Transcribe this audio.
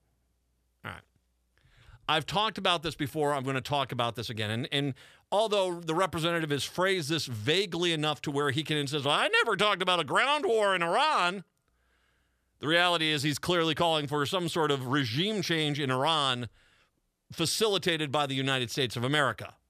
I've talked about this before. I'm going to talk about this again. And, and although the representative has phrased this vaguely enough to where he can says, well, "I never talked about a ground war in Iran," the reality is he's clearly calling for some sort of regime change in Iran, facilitated by the United States of America,